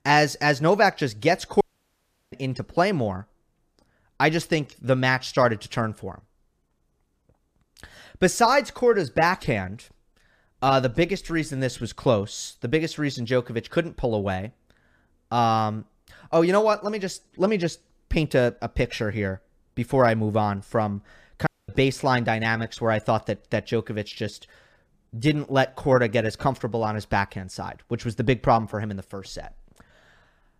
as as Novak just gets Corda's forehand into play more, I just think the match started to turn for him besides Corda's backhand uh, the biggest reason this was close the biggest reason Djokovic couldn't pull away um, oh you know what let me just let me just paint a, a picture here. Before I move on from kind baseline dynamics, where I thought that that Djokovic just didn't let Corda get as comfortable on his backhand side, which was the big problem for him in the first set.